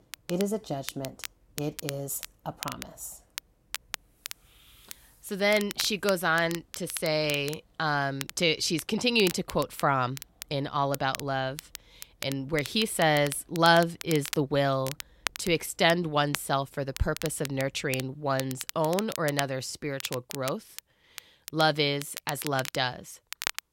it is a judgment, it is a promise. So then she goes on to say, um, to she's continuing to quote Fromm in All About Love, and where he says, Love is the will to extend oneself for the purpose of nurturing one's own or another's spiritual growth. Love is as love does.